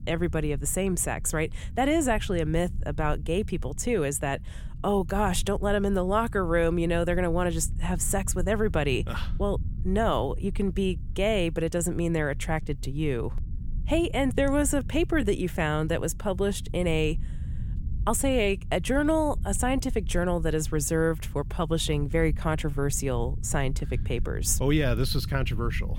everybody of the same sex, right? That is actually a myth about gay people, too, is that, oh gosh, don't let them in the locker room. You know, they're going to want to just have sex with everybody. Ugh. Well, no, you can be gay, but it doesn't mean they're attracted to you. Hey, and there was a paper that you found that was published in a. I'll say a, a journal, a scientific journal that is reserved for publishing very controversial scientific papers. Oh, yeah, this is controversial.